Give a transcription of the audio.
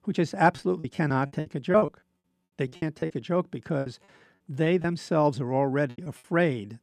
who just absolutely cannot take a joke. They can't take a joke because they themselves are already afraid